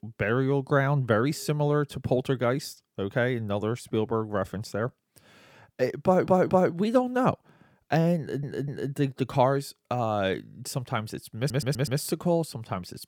burial ground very similar to Poltergeist okay another Spielberg reference there but we don't know and the, the cars uh sometimes it's mystical sometimes it's